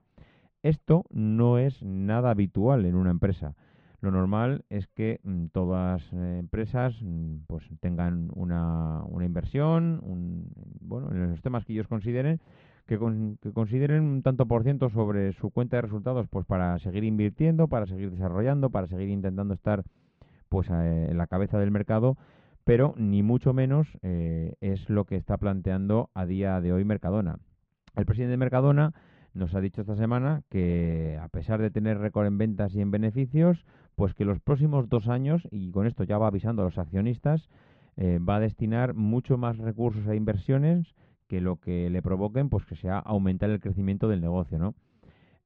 Esto no es nada habitual en una empresa. Lo normal es que todas empresas pues tengan una, una inversión, un, bueno, en los temas que ellos consideren, que, con, que consideren un tanto por ciento sobre su cuenta de resultados, pues para seguir invirtiendo, para seguir desarrollando, para seguir intentando estar pues en la cabeza del mercado, pero ni mucho menos eh, es lo que está planteando a día de hoy Mercadona el presidente de Mercadona nos ha dicho esta semana que a pesar de tener récord en ventas y en beneficios pues que los próximos dos años y con esto ya va avisando a los accionistas eh, va a destinar mucho más recursos a inversiones que lo que le provoquen pues que sea aumentar el crecimiento del negocio no